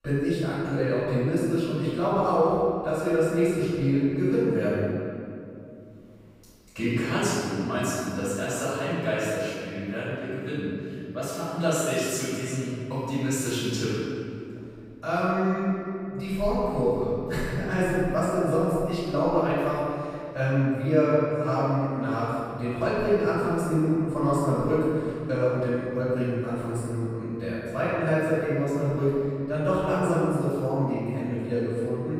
bin ich aktuell optimistisch und ich glaube auch, dass wir das nächste Spiel gewinnen werden. Gegen Karlsruhe meinst du, das erste Heimgeisterspiel werden wir gewinnen? Was veranlasst dich zu diesem optimistischen Tipp? Ähm... Die Formkurve. also was denn sonst? Ich glaube einfach, ähm, wir haben nach den holprigen Anfangsminuten von Osnabrück äh, und den holprigen Anfangsminuten der zweiten Halbzeit gegen Osnabrück dann doch langsam unsere Form gegen Ende wiedergefunden.